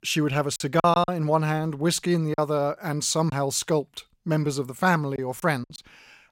She would have a cigar in one hand, whiskey in the other, and somehow sculpt members of the family or friends.